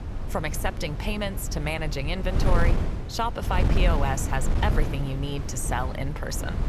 From accepting payments to managing inventory, Shopify POS has everything you need to sell in person.